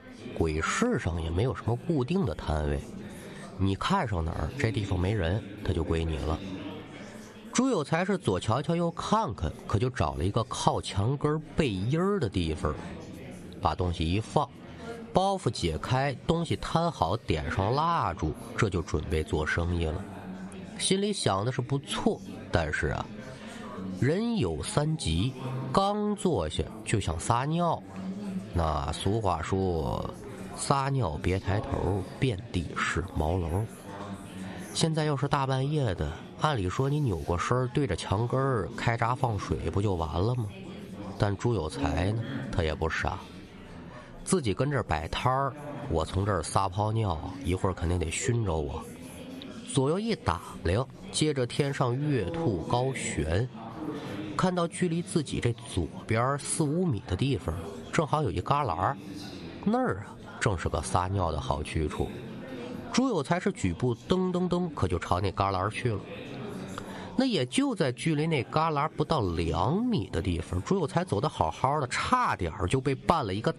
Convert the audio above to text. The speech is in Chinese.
鬼市上也没有什么固定的摊位，你看上哪儿，这地方没人，他就归你了。朱有才是左瞧瞧右看看，可就找了一个靠墙根背阴儿的地方，把东西一放，包袱解开，东西摊好，点上蜡烛，这就准备做生意了。心里想的是不错，但是啊，人有三急。刚坐下就想撒尿，那俗话说“撒尿别抬头，遍地是茅楼”。现在又是大半夜的，按理说你扭过身对着墙根开闸放水不就完了吗？但朱有才呢，他也不傻，自己跟这儿摆摊我从这儿撒泡尿，一会儿肯定得熏着我。左右一打量，接着天上月兔高悬。看到距离自己这左边四五米的地方呢，正好有一旮旯那儿啊正是个撒尿的好去处。朱有才是举步噔噔噔，可就朝那旮旯去了。那也就在距离那旮旯不到两米的地方，朱有才走得好好的，差点就被绊了一个